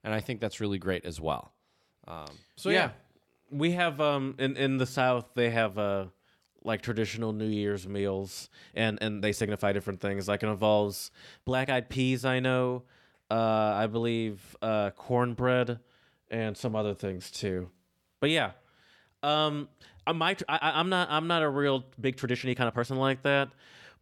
and I think that's really great as well. Um, so, yeah. yeah, we have um, in, in the South, they have uh, like traditional New Year's meals and, and they signify different things, like it involves black eyed peas. I know, uh, I believe, uh, cornbread and some other things too, but yeah. Um, I'm my I I'm not I'm not a real big traditiony kind of person like that,